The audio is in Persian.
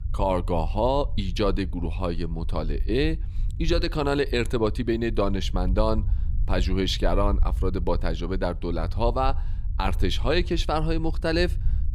کارگاه ها، ایجاد گروه های مطالعه ایجاد کانال ارتباطی بین دانشمندان، پژوهشگران، افراد با تجربه در دولت‌ها و ارتش‌های کشورهای مختلف